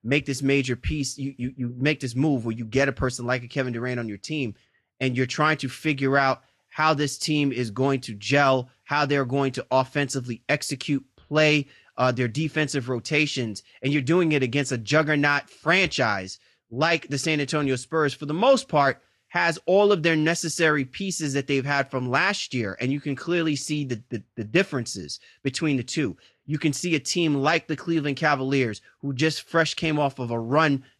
make this major piece, you, you you make this move where you get a person like a Kevin Durant on your team, and you're trying to figure out how this team is going to gel, how they're going to offensively execute, play uh, their defensive rotations, and you're doing it against a juggernaut franchise like the San Antonio Spurs for the most part has all of their necessary pieces that they've had from last year. and you can clearly see the, the the differences between the two. You can see a team like the Cleveland Cavaliers who just fresh came off of a run